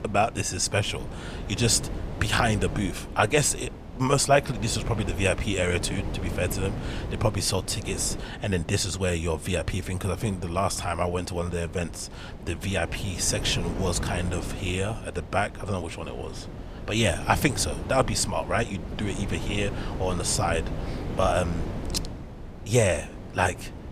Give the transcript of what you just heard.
about this is special. You're just behind the booth, I guess. It, most likely, this is probably the VIP area too, to be fair to them. They probably sold tickets, and then this is where your VIP thing. Because I think the last time I went to one of their events, the VIP section was kind of here at the back. I don't know which one it was. But yeah, I think so. That would be smart, right? You'd do it either here or on the side. But um, yeah, like.